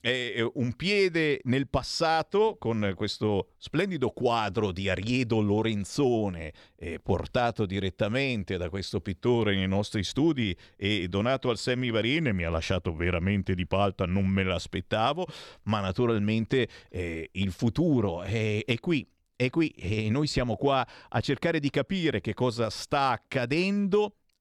eh, un piede nel passato, con questo splendido quadro di Ariedo Lorenzone, eh, portato direttamente da questo pittore nei nostri studi e eh, donato al Sammy Varine mi ha lasciato veramente di palta. Non me l'aspettavo, ma naturalmente eh, il futuro è, è qui. È qui. E noi siamo qua a cercare di capire che cosa sta accadendo.